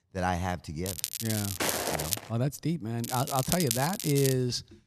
that I have to give. Yeah, you know. Oh, well, that's deep, man. I'll, I'll tell you that is